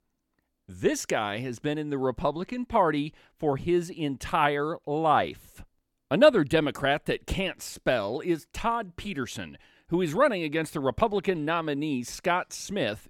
This guy has been in the Republican Party for his entire life. Another Democrat that can't spell is Todd Peterson, who is running against the Republican nominee Scott Smith